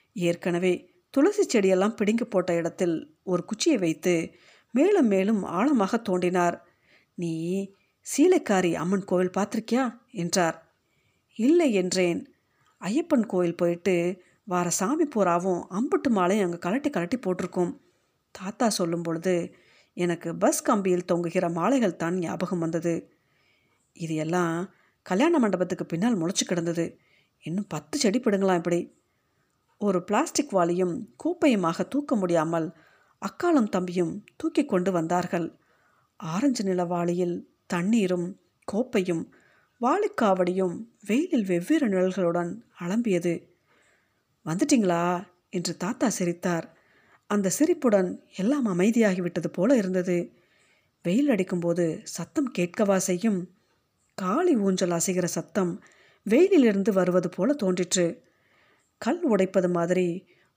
ஏற்கனவே துளசி செடியெல்லாம் பிடுங்கி போட்ட இடத்தில் ஒரு குச்சியை வைத்து மேலும் மேலும் ஆழமாக தோண்டினார் நீ சீலைக்காரி அம்மன் கோவில் பார்த்துருக்கியா என்றார் இல்லை என்றேன் ஐயப்பன் கோயில் போயிட்டு வார சாமி பூராவும் அம்புட்டு மாலையும் அங்கே கலட்டி கலட்டி போட்டிருக்கோம் தாத்தா சொல்லும் பொழுது எனக்கு பஸ் கம்பியில் தொங்குகிற மாலைகள் தான் ஞாபகம் வந்தது இது எல்லாம் கல்யாண மண்டபத்துக்கு பின்னால் முளைச்சி கிடந்தது இன்னும் பத்து செடி பிடுங்களாம் இப்படி ஒரு பிளாஸ்டிக் வாளியும் கூப்பையுமாக தூக்க முடியாமல் அக்காலம் தம்பியும் தூக்கி கொண்டு வந்தார்கள் ஆரஞ்சு நில வாளியில் தண்ணீரும் கோப்பையும் வாலிக்காவடியும் வெயிலில் வெவ்வேறு நிழல்களுடன் அளம்பியது வந்துட்டிங்களா என்று தாத்தா சிரித்தார் அந்த சிரிப்புடன் எல்லாம் அமைதியாகிவிட்டது போல இருந்தது வெயில் அடிக்கும்போது சத்தம் கேட்கவா செய்யும் காளி ஊஞ்சல் அசைகிற சத்தம் வெயிலிலிருந்து இருந்து வருவது போல தோன்றிற்று கல் உடைப்பது மாதிரி